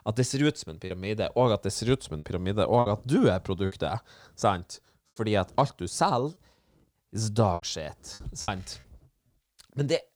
at det ser ut som en pyramide, og at det ser ut som en pyramide, og at du er produktet, sant, fordi at alt du selger, is dagshit, sant? Men det,